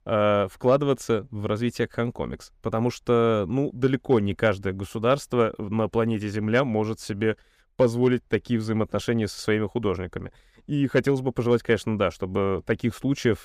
вкладываться в развитие Ханкомикс. комикс Потому что, ну, далеко не каждое государство на планете Земля может себе позволить такие взаимоотношения со своими художниками. И хотелось бы пожелать, конечно, да, чтобы таких случаев